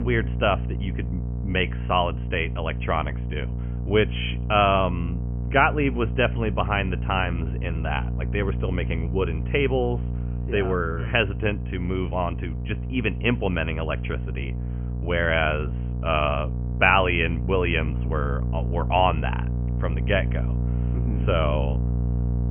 weird stuff that you could make solid state electronics do, which um, Gottlieb was definitely behind the times in that. Like they were still making wooden tables. They were hesitant to move on to just even implementing electricity, whereas uh, Bally and Williams were were on that from the get go. Mm-hmm. So,